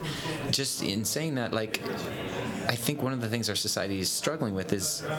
just in saying that, like, I think one of the things our society is struggling with is